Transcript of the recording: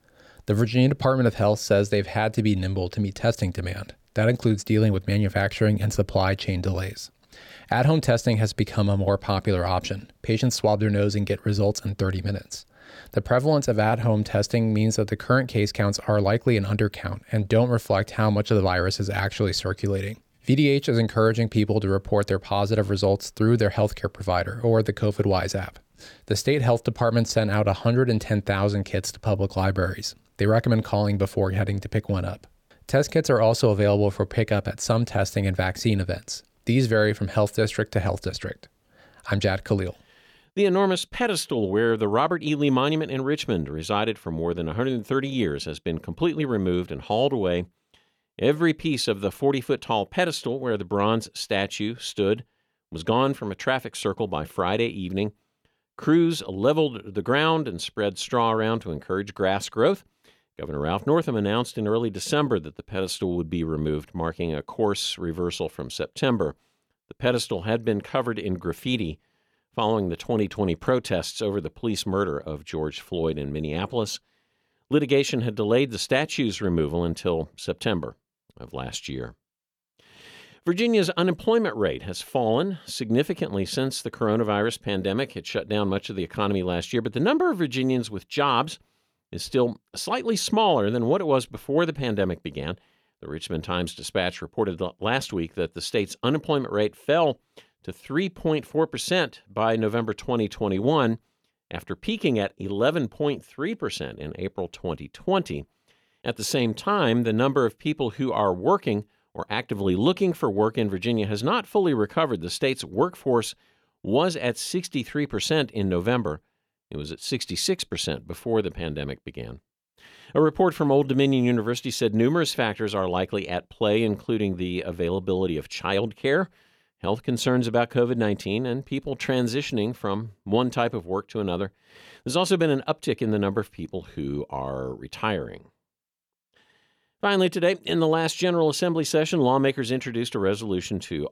The Virginia Department of Health says they've had to be nimble to meet testing demand. That includes dealing with manufacturing and supply chain delays. At home testing has become a more popular option. Patients swab their nose and get results in 30 minutes. The prevalence of at home testing means that the current case counts are likely an undercount and don't reflect how much of the virus is actually circulating. VDH is encouraging people to report their positive results through their healthcare provider or the COVID wise app. The state health department sent out 110,000 kits to public libraries. They recommend calling before heading to pick one up. Test kits are also available for pickup at some testing and vaccine events. These vary from health district to health district. I'm Jad Khalil. The enormous pedestal where the Robert E. Lee Monument in Richmond resided for more than 130 years has been completely removed and hauled away. Every piece of the 40 foot tall pedestal where the bronze statue stood was gone from a traffic circle by Friday evening. Crews leveled the ground and spread straw around to encourage grass growth. Governor Ralph Northam announced in early December that the pedestal would be removed, marking a course reversal from September. The pedestal had been covered in graffiti following the 2020 protests over the police murder of George Floyd in Minneapolis. Litigation had delayed the statue's removal until September of last year. Virginia's unemployment rate has fallen significantly since the coronavirus pandemic had shut down much of the economy last year, but the number of Virginians with jobs is still slightly smaller than what it was before the pandemic began. The Richmond Times Dispatch reported last week that the state's unemployment rate fell to 3.4% by November 2021, after peaking at 11.3% in April 2020. At the same time, the number of people who are working or actively looking for work in Virginia has not fully recovered. The state's workforce was at 63% in November. It was at 66% before the pandemic began. A report from Old Dominion University said numerous factors are likely at play, including the availability of childcare, health concerns about COVID 19, and people transitioning from one type of work to another. There's also been an uptick in the number of people who are retiring. Finally, today, in the last General Assembly session, lawmakers introduced a resolution to